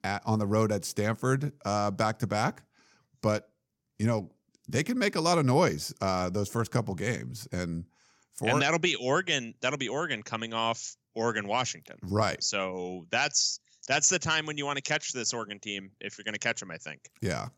at, on the road at stanford back to back but you know they can make a lot of noise uh, those first couple games and, for- and that'll be oregon that'll be oregon coming off oregon washington right so that's that's the time when you want to catch this Oregon team if you're going to catch them, I think. Yeah.